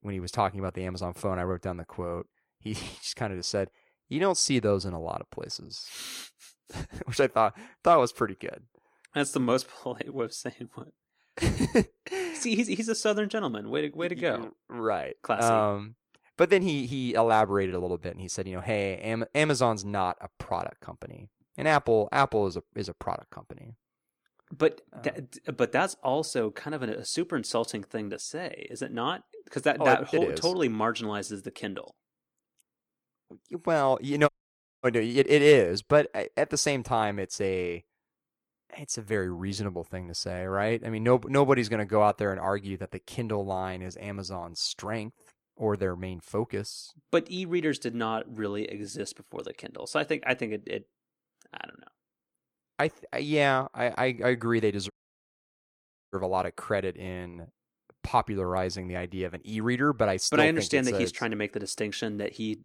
when he was talking about the Amazon phone, I wrote down the quote. He, he just kind of just said, "You don't see those in a lot of places," which I thought thought was pretty good. That's the most polite way of saying what. See, he's a southern gentleman. Way to way to go, right? Classy. Um, but then he he elaborated a little bit and he said, you know, hey, Am- Amazon's not a product company, and Apple Apple is a is a product company. But uh, that, but that's also kind of a super insulting thing to say, is it not? Because that oh, that it, whole it totally marginalizes the Kindle. Well, you know it, it is, but at the same time, it's a. It's a very reasonable thing to say, right? I mean, no, nobody's going to go out there and argue that the Kindle line is Amazon's strength or their main focus. But e-readers did not really exist before the Kindle, so I think I think it. it I don't know. I th- yeah, I, I I agree. They deserve a lot of credit in popularizing the idea of an e-reader. But I still but I understand think that a, he's trying to make the distinction that he